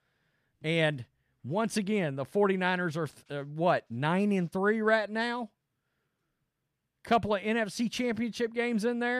and once again the 49ers are uh, what 9 and 3 right now a couple of nfc championship games in